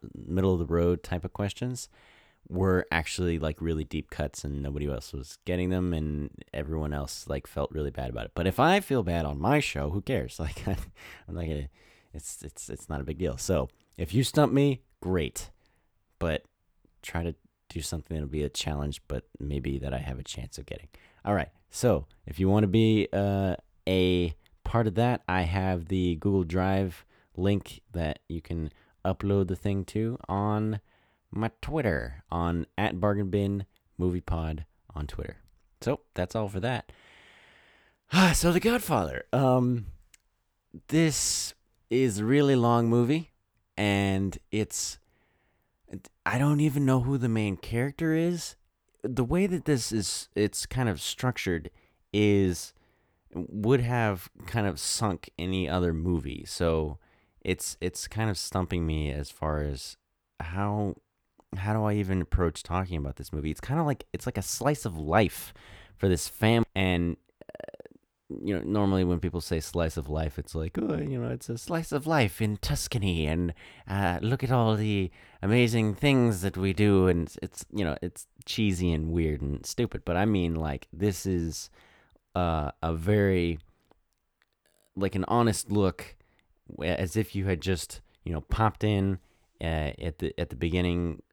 middle of the road type of questions were actually like really deep cuts and nobody else was getting them and everyone else like felt really bad about it. But if I feel bad on my show, who cares? Like I, I'm like it's it's it's not a big deal. So if you stump me great but try to do something that'll be a challenge but maybe that i have a chance of getting all right so if you want to be uh, a part of that i have the google drive link that you can upload the thing to on my twitter on at bargain bin on twitter so that's all for that ah so the godfather um this is a really long movie and it's i don't even know who the main character is the way that this is it's kind of structured is would have kind of sunk any other movie so it's it's kind of stumping me as far as how how do i even approach talking about this movie it's kind of like it's like a slice of life for this family and uh, you know, normally when people say "slice of life," it's like, oh, you know, it's a slice of life in Tuscany, and uh, look at all the amazing things that we do. And it's, you know, it's cheesy and weird and stupid. But I mean, like, this is uh, a very, like, an honest look, as if you had just, you know, popped in uh, at the at the beginning